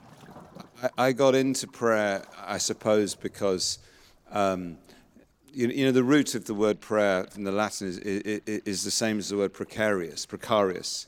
um, I, I got into prayer, I suppose, because. Um, you know the root of the word prayer in the latin is is is the same as the word precarious precarious